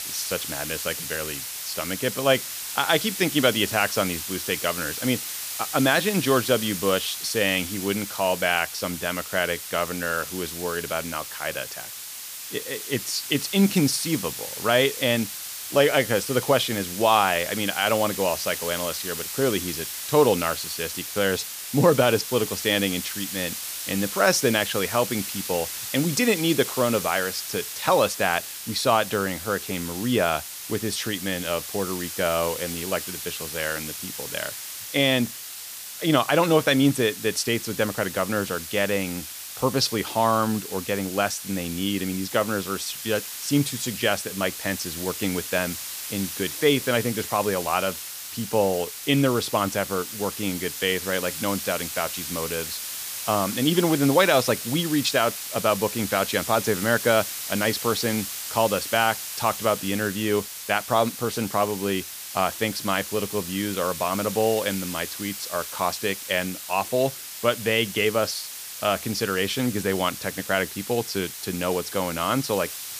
such madness. I could barely stomach it. But like, I, I keep thinking about the attacks on these blue state governors. I mean, imagine George W. Bush saying he wouldn't call back some Democratic governor who is worried about an Al Qaeda attack. It, it, it's, it's inconceivable, right? And. Like, okay, so the question is why? I mean, I don't want to go all psychoanalyst here, but clearly he's a total narcissist. He cares more about his political standing and treatment in the press than actually helping people. And we didn't need the coronavirus to tell us that. We saw it during Hurricane Maria with his treatment of Puerto Rico and the elected officials there and the people there. And, you know, I don't know if that means it, that states with Democratic governors are getting. Purposefully harmed or getting less than they need. I mean, these governors are suge- seem to suggest that Mike Pence is working with them in good faith, and I think there's probably a lot of people in the response effort working in good faith, right? Like no one's doubting Fauci's motives, um, and even within the White House, like we reached out about booking Fauci on Pod Save America. A nice person called us back, talked about the interview. That pro- person probably uh, thinks my political views are abominable and the, my tweets are caustic and awful, but they gave us. Uh, consideration because they want technocratic people to to know what's going on so like